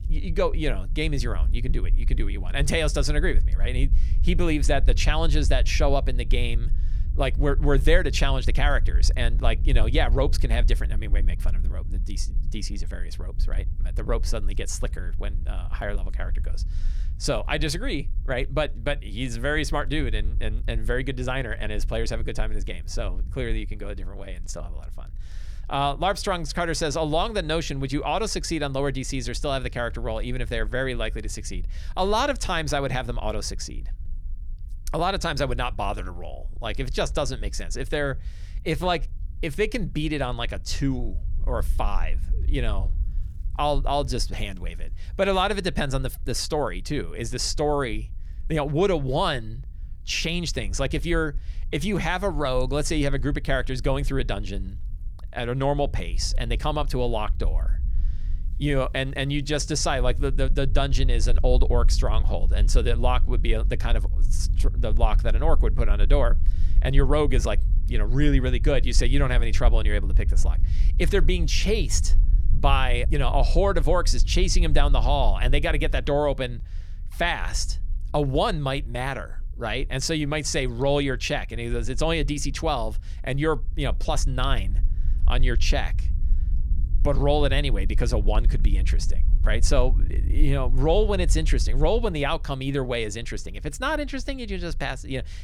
you go, you know, game is your own. You can do it. You can do what you want. And Tails doesn't agree with me, right? He he believes that the challenges that show up in the game. Like we're we're there to challenge the characters, and like you know, yeah, ropes can have different. I mean, we make fun of the rope, the DC, DCs are various ropes, right? The rope suddenly gets slicker when a higher level character goes. So I disagree, right? But but he's a very smart dude, and and and very good designer, and his players have a good time in his game. So clearly, you can go a different way and still have a lot of fun. Uh, Larpstrongs Carter says, along the notion, would you auto succeed on lower DCs or still have the character role, even if they are very likely to succeed? A lot of times, I would have them auto succeed. A lot of times I would not bother to roll. Like, if it just doesn't make sense. If they're, if like, if they can beat it on like a two or a five, you know, I'll, I'll just hand wave it. But a lot of it depends on the, the story too. Is the story, you know, would a one change things? Like if you're, if you have a rogue, let's say you have a group of characters going through a dungeon at a normal pace and they come up to a locked door. You know, and, and you just decide, like the, the, the dungeon is an old orc stronghold. And so the lock would be a, the kind of, st- the lock that an orc would put on a door. And your rogue is like, you know, really, really good. You say, you don't have any trouble and you're able to pick this lock. If they're being chased by, you know, a horde of orcs is chasing them down the hall and they got to get that door open fast, a one might matter, right? And so you might say, roll your check. And he goes, it's only a DC 12 and you're, you know, plus nine on your check. But roll it anyway because a one could be interesting, right? So you know, roll when it's interesting. Roll when the outcome either way is interesting. If it's not interesting, you just pass. Yeah, you